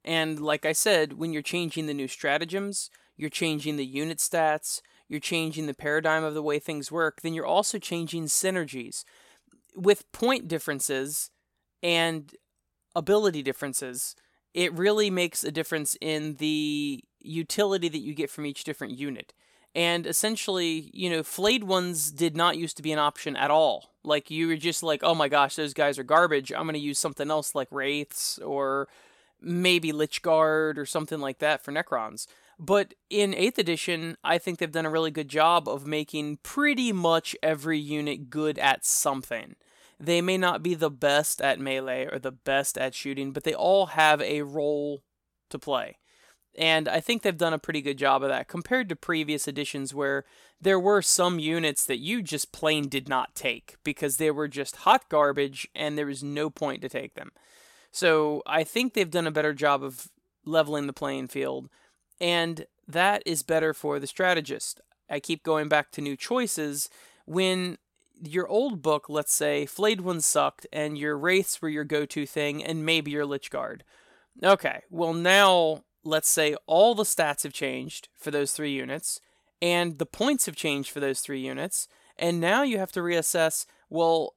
And like I said, when you're changing the new stratagems, you're changing the unit stats, you're changing the paradigm of the way things work, then you're also changing synergies with point differences and. Ability differences, it really makes a difference in the utility that you get from each different unit. And essentially, you know, flayed ones did not used to be an option at all. Like, you were just like, oh my gosh, those guys are garbage. I'm going to use something else like Wraiths or maybe Lich Guard or something like that for Necrons. But in 8th edition, I think they've done a really good job of making pretty much every unit good at something. They may not be the best at melee or the best at shooting, but they all have a role to play. And I think they've done a pretty good job of that compared to previous editions where there were some units that you just plain did not take because they were just hot garbage and there was no point to take them. So I think they've done a better job of leveling the playing field. And that is better for the strategist. I keep going back to new choices when. Your old book, let's say, flayed one sucked, and your wraiths were your go-to thing, and maybe your lich guard. Okay, well now, let's say all the stats have changed for those three units, and the points have changed for those three units, and now you have to reassess. Well,